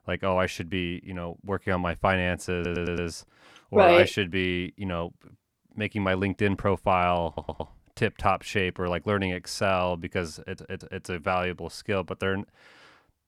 like oh I should be you know working on my finances or right. i should be you know making my linkedin profile tip top shape or like learning excel because it's a valuable skill but they're